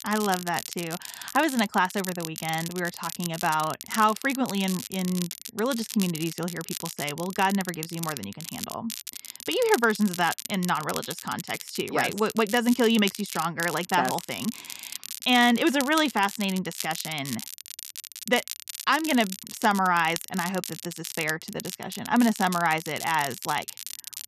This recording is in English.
I love that too. I was in a class over the weekend. We were talking about how frequently in in religious communities you'll hear people say, "Well, God never gives you more than you can handle," but you hear versions of that in non religious contexts too, yes. right? What, what doesn't kill you makes you stronger, like that yes. whole thing. And it was a really fascinating discussion that I'm going to summarize. And I hope that this is fair to the discussion. I'm going to summarize it as like.